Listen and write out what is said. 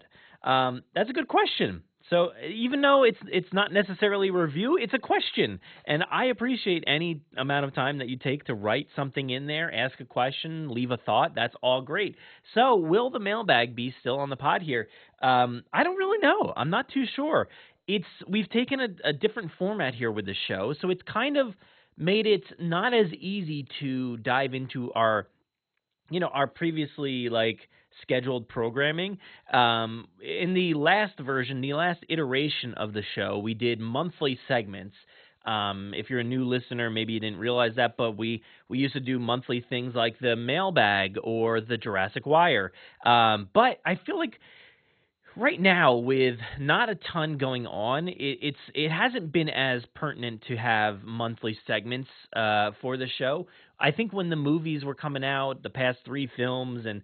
Um, that's a good question. So even though it's it's not necessarily review, it's a question and I appreciate any amount of time that you take to write something in there, ask a question, leave a thought. that's all great. So will the mailbag be still on the pod here um, I don't really know. I'm not too sure. It's we've taken a, a different format here with the show so it's kind of made it not as easy to dive into our, you know our previously like scheduled programming. Um, in the last version, the last iteration of the show, we did monthly segments. Um, if you're a new listener, maybe you didn't realize that, but we we used to do monthly things like the mailbag or the Jurassic Wire. Um, but I feel like. Right now, with not a ton going on, it, it's it hasn't been as pertinent to have monthly segments uh, for the show. I think when the movies were coming out, the past three films and